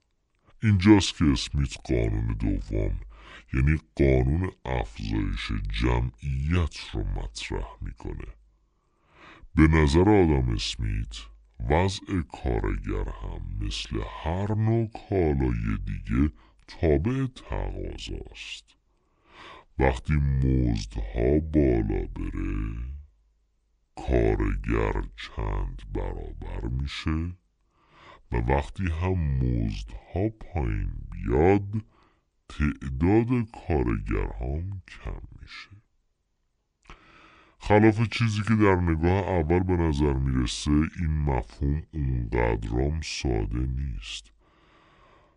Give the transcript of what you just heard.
اینجاست که اسمیت قانون دوم یعنی قانون افزایش جمعیت رو مطرح میکنه به نظر آدم اسمیت وضع کارگر هم مثل هر نوع کالای دیگه تابع تقاضاست وقتی مزدها بالا بره کارگر چند برابر میشه و وقتی هم مزدها پایین بیاد تعداد کارگرهام کم میشه خلاف چیزی که در نگاه اول به نظر میرسه این مفهوم اونقدرام ساده نیست